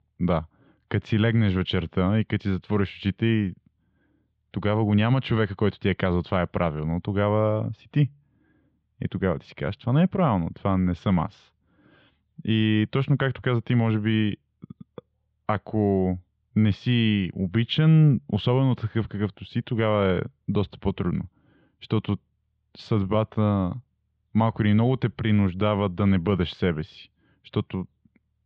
да, къде си легнеш вечерта и къде си затвориш очите, и тогава го няма човека, който ти е казал това е правилно, тогава си ти. И тогава ти си казваш, това не е правилно, това не съм аз. И точно както каза ти, може би. Ако не си обичан, особено такъв какъвто си, тогава е доста по-трудно. Защото съдбата малко или много те принуждава да не бъдеш себе си. Защото,